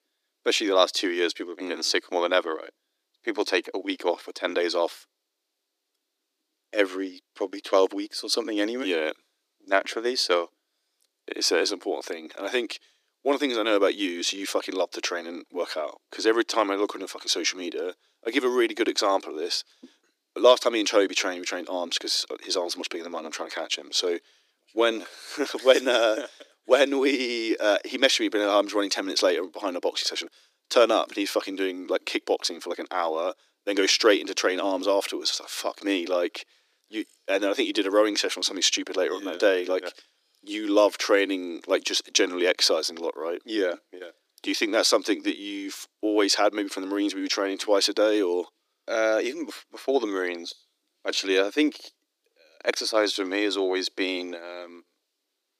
the last two years, people have been mm-hmm. getting sick more than ever. Right? People take a week off or ten days off every probably twelve weeks or something. Anyway, yeah, naturally. So it's, a, it's an important thing. And I think one of the things I know about you is so you fucking love to train and work out. Because every time I look on your fucking social media, I give a really good example of this. Last time he and Toby trained, we trained arms because his arms be bigger than mine. I'm trying to catch him. So, when, when, uh, when we uh, he messaged me, but arms running ten minutes later behind a boxing session, turn up and he's fucking doing like kickboxing for like an hour, then go straight into train arms afterwards. So fuck me, like you. And then I think you did a rowing session or something stupid later on yeah. the day. Like yeah. you love training, like just generally exercising a lot, right? Yeah, yeah. Do you think that's something that you've always had? Maybe from the Marines, we were training twice a day, or. Uh, even before the marines actually i think exercise for me has always been um,